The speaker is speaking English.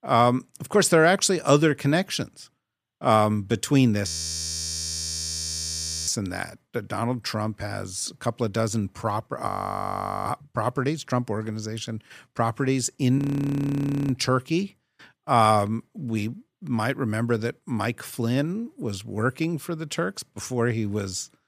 of course, there are actually other connections. Um, between this and that, Donald Trump has a couple of dozen proper, uh, properties, Trump Organization properties in Turkey. Um, we might remember that Mike Flynn was working for the Turks before he was